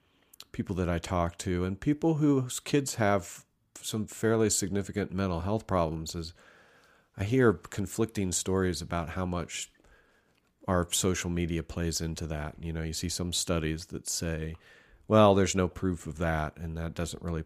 people that i talk to and people whose kids have some fairly significant mental health problems is I hear conflicting stories about how much our social media plays into that. You know, you see some studies that say, well, there's no proof of that and that doesn't really